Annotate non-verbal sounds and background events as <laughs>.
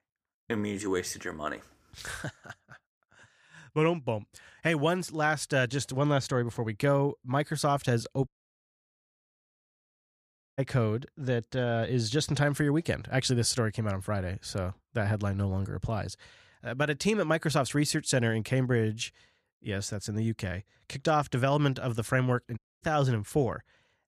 It means you wasted your money. Boom, <laughs> boom. Hey, one last, uh, just one last story before we go. Microsoft has open-sourced AI code that uh, is just in time for your weekend. Actually, this story came out on Friday, so that headline no longer applies. Uh, but a team at Microsoft's Research Center in Cambridge, yes, that's in the UK, kicked off development of the framework in 2004